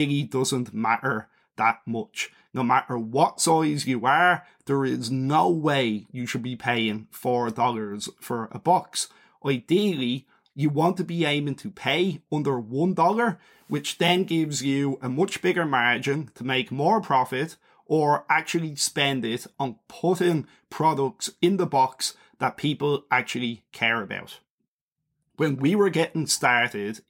doesn't matter that much. No matter what size you are, there is no way you should be paying $4 for a box. Ideally, you want to be aiming to pay under $1 which then gives you a much bigger margin to make more profit or actually spend it on putting products in the box that people actually care about. When we were getting started